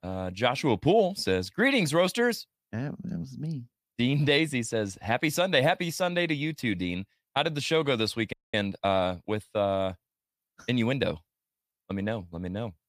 uh, joshua poole says greetings roasters that, that was me dean daisy says happy sunday happy sunday to you too dean how did the show go this weekend uh, with uh, innuendo let me know let me know